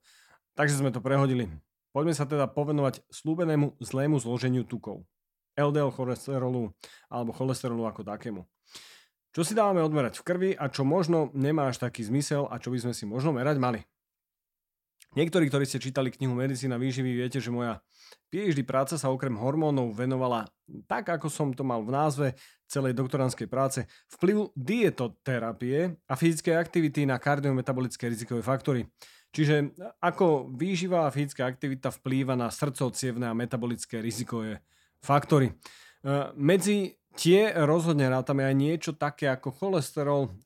takže sme to prehodili. Poďme sa teda povenovať slúbenému zlému zloženiu tukov. LDL cholesterolu alebo cholesterolu ako takému. Čo si dávame odmerať v krvi a čo možno nemá až taký zmysel a čo by sme si možno merať mali? Niektorí, ktorí ste čítali knihu Medicína výživy, viete, že moja pieždy práca sa okrem hormónov venovala tak, ako som to mal v názve celej doktoranskej práce, vplyv dietoterapie a fyzické aktivity na kardiometabolické rizikové faktory. Čiže ako výživa a fyzická aktivita vplýva na srdcovcievné a metabolické rizikové faktory. Medzi tie rozhodne rátame aj niečo také ako cholesterol,